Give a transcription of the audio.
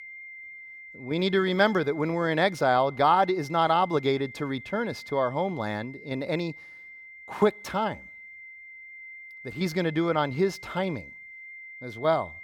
We need to remember that when we're in exile God is not obligated to return us to our homeland in any quick time. That he's going to do it on his timing as well.